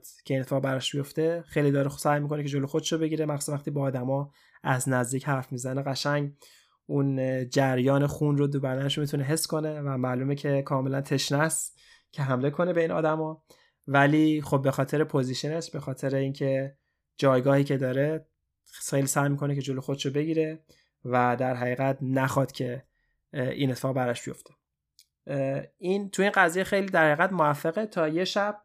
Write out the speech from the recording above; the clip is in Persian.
که این براش بیفته خیلی داره سعی میکنه که جلو خودشو بگیره مخصوصا وقتی با آدما از نزدیک حرف میزنه قشنگ اون جریان خون رو دو بدنش میتونه حس کنه و معلومه که کاملا تشنه است که حمله کنه به این آدما ولی خب به خاطر پوزیشنش به خاطر اینکه جایگاهی که داره خیلی سعی میکنه که جلو خودشو بگیره و در حقیقت نخواد که این اتفاق براش بیفته این تو این قضیه خیلی در حقیقت موفقه تا یه شب